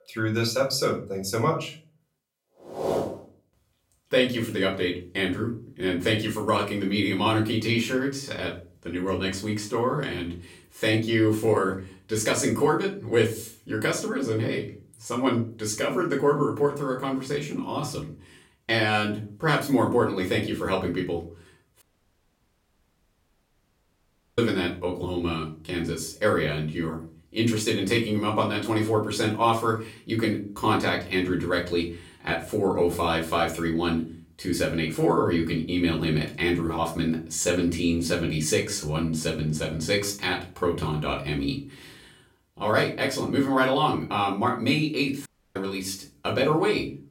through this episode. Thanks so much. Thank you for the update, Andrew, and thank you for rocking the Media Monarchy T-shirt at the new world next week store and thank you for discussing corbett with your customers and hey someone discovered the corbett report through a conversation awesome and perhaps more importantly thank you for helping people live in that oklahoma kansas area and you're interested in taking them up on that 24% offer you can contact andrew directly at 405-531- two seven eight four or you can email him at Andrew Hoffman seventeen seventy six one seven seven six at proton.me Alright, excellent. Moving right along. Um, May eighth, I released A Better Way